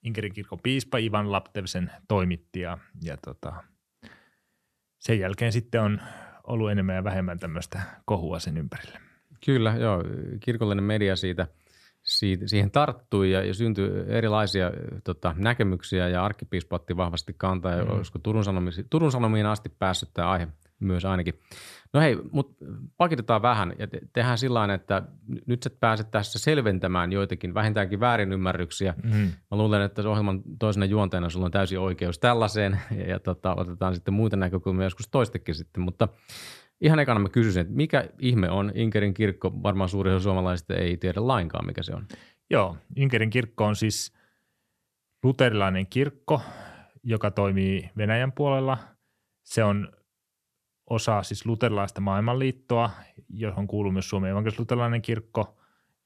Inkerin kirkon piispa Ivan Laptevsen toimittia ja tota, sen jälkeen sitten on ollut enemmän ja vähemmän tämmöistä kohua sen ympärille. Kyllä, joo. Kirkollinen media siitä, siitä, siihen tarttui ja, ja syntyi erilaisia tota, näkemyksiä ja arkkipiispotti vahvasti kantaa Turun mm. olisiko Turun Sanomiin asti päässyt tämä aihe myös ainakin. No hei, mutta pakitetaan vähän ja tehdään sillä että nyt pääset tässä selventämään joitakin vähintäänkin väärinymmärryksiä. Mm-hmm. Mä luulen, että ohjelman toisena juonteena sulla on täysin oikeus tällaiseen ja, ja tota, otetaan sitten muita näkökulmia joskus toistekin sitten. Mutta ihan ekana mä kysyisin, että mikä ihme on Inkerin kirkko? Varmaan suurin osa suomalaisista ei tiedä lainkaan, mikä se on. Joo, Inkerin kirkko on siis luterilainen kirkko, joka toimii Venäjän puolella. Se on osa siis luterilaista maailmanliittoa, johon kuuluu myös Suomen evankelis kirkko,